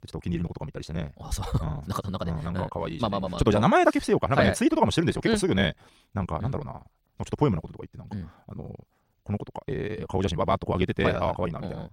でちょっとお気に入りのことかもいたりしてねあそうんうん、なんかなんかね、うんうん、なんか可愛い、ね。まあまあまあまあちょっとじゃあ名前だけ伏せようか、はいはい、なんかねツイートとかもしてるんですよ結構すぐね、うん、なんかなんだろうな,、うん、なちょっとポエムなこととか言ってなんか。うんあのこの子とか、えーうん、顔写真ばばっとこう上げてて「はいはいはい、ああかい,いな、うんうん」みたいな